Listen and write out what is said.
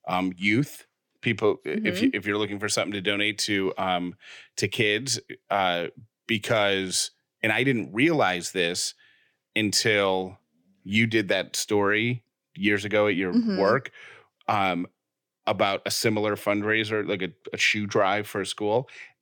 um, youth People, if mm-hmm. you, if you're looking for something to donate to um to kids uh, because and I didn't realize this until you did that story years ago at your mm-hmm. work um about a similar fundraiser like a, a shoe drive for a school